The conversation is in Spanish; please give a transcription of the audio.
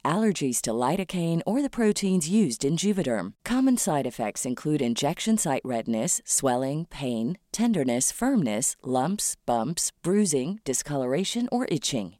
allergies to lidocaine or the proteins used in juvederm common side effects include injection site redness swelling pain tenderness firmness lumps bumps bruising discoloration or itching